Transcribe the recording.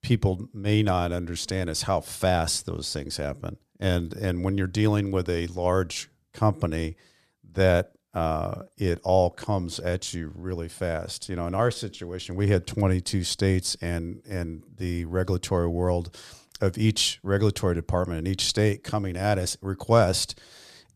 people may not understand is how fast those things happen and and when you're dealing with a large company that, uh, it all comes at you really fast. You know, in our situation, we had 22 states and, and the regulatory world of each regulatory department and each state coming at us, request,